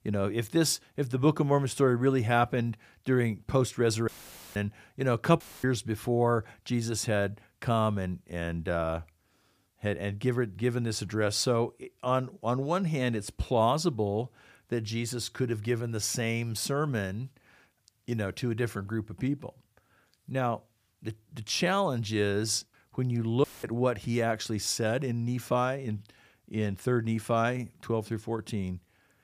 you know if this if the book of mormon story really happened during post resurrection and you know a couple years before jesus had come and and uh, had and given this address so on on one hand it's plausible that jesus could have given the same sermon you know to a different group of people now the the challenge is when you look at what he actually said in nephi in in 3rd Nephi 12 through 14,